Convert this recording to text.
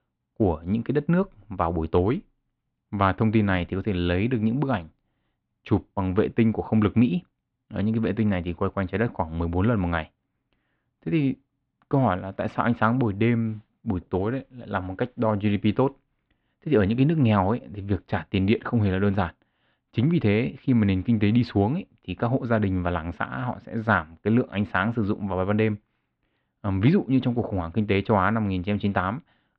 của những cái đất nước vào buổi tối Và thông tin này thì có thể lấy được những bức ảnh chụp bằng vệ tinh của không lực Mỹ ở những cái vệ tinh này thì quay quanh trái đất khoảng 14 lần một ngày. Thế thì câu hỏi là tại sao ánh sáng buổi đêm, buổi tối đấy lại làm một cách đo GDP tốt. Thế thì ở những cái nước nghèo ấy thì việc trả tiền điện không hề là đơn giản. Chính vì thế khi mà nền kinh tế đi xuống ấy thì các hộ gia đình và làng xã họ sẽ giảm cái lượng ánh sáng sử dụng vào ban đêm. Ví dụ như trong cuộc khủng hoảng kinh tế châu Á năm 1998,